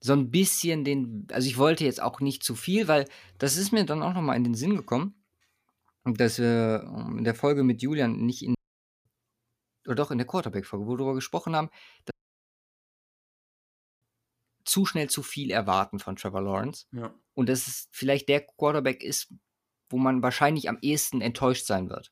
So ein bisschen den, also ich wollte jetzt auch nicht zu viel, weil das ist mir dann auch noch mal in den Sinn gekommen, dass wir in der Folge mit Julian nicht in oder doch in der Quarterback-Folge, wo wir darüber gesprochen haben, dass zu schnell zu viel erwarten von Trevor Lawrence. Ja. Und dass es vielleicht der Quarterback ist, wo man wahrscheinlich am ehesten enttäuscht sein wird.